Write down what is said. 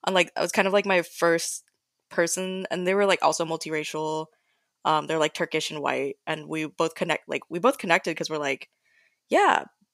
I'm like, I was kind of like my first person and they were like also multiracial um they're like turkish and white and we both connect like we both connected because we're like yeah